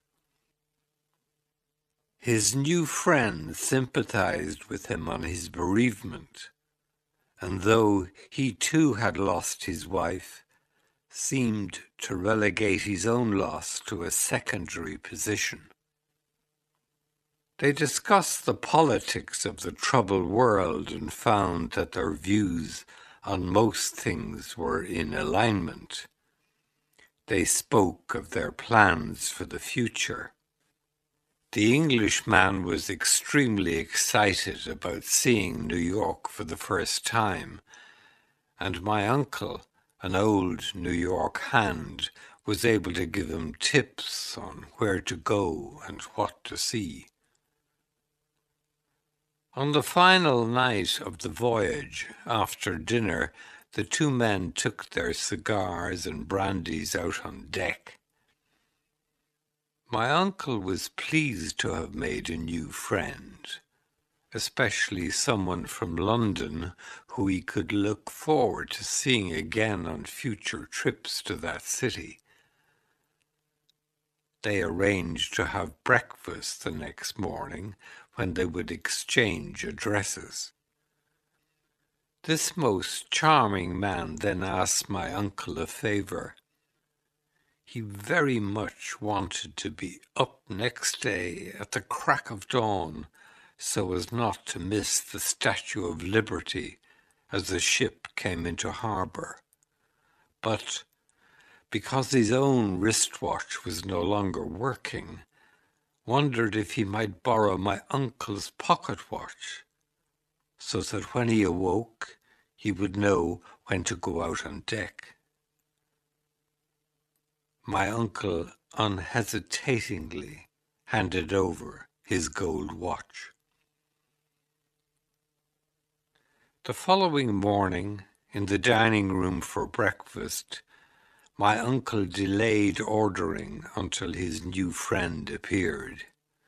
His new friend sympathized with him on his bereavement, and though he too had lost his wife, seemed to relegate his own loss to a secondary position. They discussed the politics of the troubled world and found that their views on most things were in alignment. They spoke of their plans for the future. The Englishman was extremely excited about seeing New York for the first time, and my uncle, an old New York hand was able to give him tips on where to go and what to see. On the final night of the voyage, after dinner, the two men took their cigars and brandies out on deck. My uncle was pleased to have made a new friend, especially someone from London who he could look forward to seeing again on future trips to that city. They arranged to have breakfast the next morning when they would exchange addresses this most charming man then asked my uncle a favor he very much wanted to be up next day at the crack of dawn so as not to miss the statue of liberty as the ship came into harbor but because his own wristwatch was no longer working wondered if he might borrow my uncle's pocket watch so that when he awoke he would know when to go out on deck my uncle unhesitatingly handed over his gold watch the following morning, in the dining room for breakfast, my uncle delayed ordering until his new friend appeared.